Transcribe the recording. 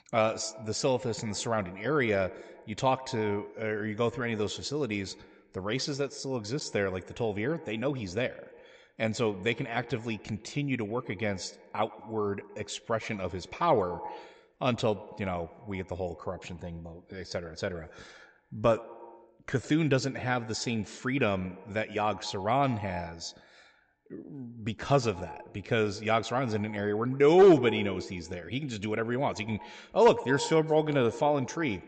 the Sylphus and the surrounding area you talk to or you go through any of those facilities the races that still exist there like the Tol'vir they know he's there and so they can actively continue to work against outward expression of his power until, you know, we get the whole corruption thing, et cetera, etc. etc. But Cthun doesn't have the same freedom that Yog Saran has because of that. Because Yogg is in an area where nobody knows he's there. He can just do whatever he wants. He can oh look, there's are so broken to the fallen tree.